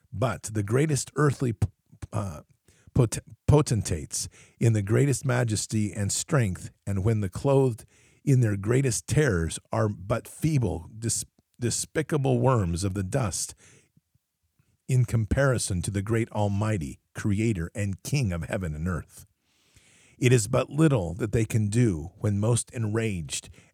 but the greatest earthly p- uh, potentates in the greatest majesty and strength and when the clothed in their greatest terrors are but feeble dis- despicable worms of the dust in comparison to the great almighty creator and king of heaven and earth it is but little that they can do when most enraged